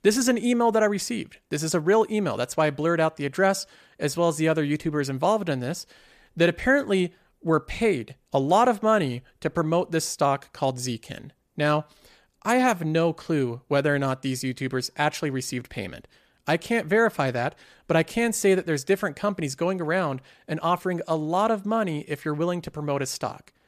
This is an email that I received. This is a real email. that's why I blurred out the address as well as the other YouTubers involved in this, that apparently were paid a lot of money to promote this stock called Zkin. Now, I have no clue whether or not these YouTubers actually received payment. I can't verify that, but I can say that there's different companies going around and offering a lot of money if you're willing to promote a stock.